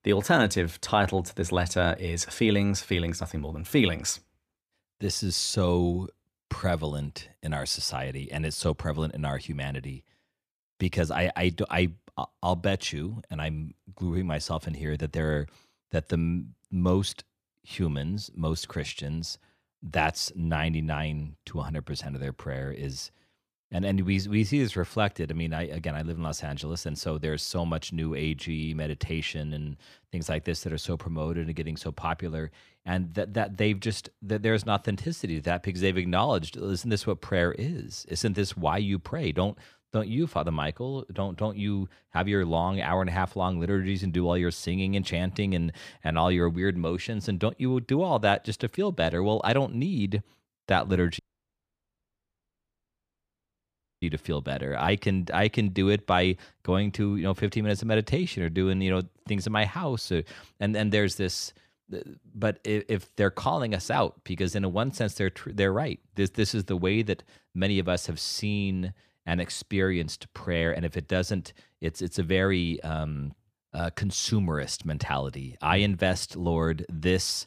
the alternative title to this letter is feelings feelings nothing more than feelings this is so prevalent in our society and it's so prevalent in our humanity because i i, I i'll i bet you and i'm gluing myself in here that there are, that the most humans most christians that's 99 to 100% of their prayer is And and we we see this reflected. I mean, I again I live in Los Angeles, and so there's so much new agey meditation and things like this that are so promoted and getting so popular. And that that they've just that there's an authenticity to that because they've acknowledged, isn't this what prayer is? Isn't this why you pray? Don't don't you, Father Michael, don't don't you have your long hour and a half long liturgies and do all your singing and chanting and and all your weird motions, and don't you do all that just to feel better? Well, I don't need that liturgy to feel better. I can I can do it by going to you know 15 minutes of meditation or doing you know things in my house. Or, and then there's this. But if they're calling us out because in a one sense they're tr- they're right. This this is the way that many of us have seen and experienced prayer. And if it doesn't, it's it's a very um, uh, consumerist mentality. I invest Lord this